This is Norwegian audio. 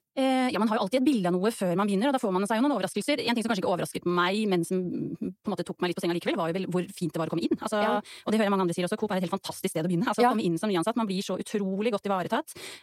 Eh, ja, man har jo alltid et bilde av noe før man begynner, og da får man seg jo noen overraskelser. En ting som kanskje ikke overrasket meg, men som på på en måte tok meg litt på senga likevel, var jo vel hvor fint det var å komme inn. Altså, ja. Og det hører jeg mange andre sier også, Coop er et helt fantastisk sted å begynne. Altså ja. Å komme inn som nyansatt. Man blir så utrolig godt ivaretatt.